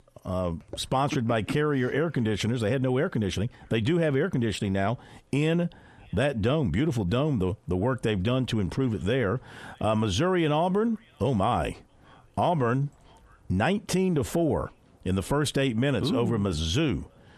uh, sponsored by Carrier Air Conditioners. They had no air conditioning. They do have air conditioning now in that dome. Beautiful dome. The the work they've done to improve it there. Uh, Missouri and Auburn. Oh my, Auburn, nineteen to four in the first eight minutes Ooh. over Mizzou,